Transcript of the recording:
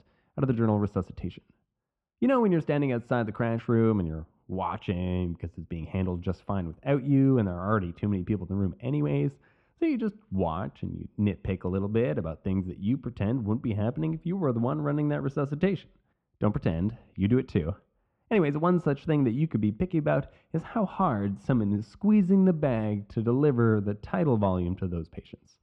out of the journal Resuscitation. You know, when you're standing outside the crash room and you're Watching because it's being handled just fine without you, and there are already too many people in the room, anyways. So you just watch and you nitpick a little bit about things that you pretend wouldn't be happening if you were the one running that resuscitation. Don't pretend, you do it too. Anyways, one such thing that you could be picky about is how hard someone is squeezing the bag to deliver the tidal volume to those patients.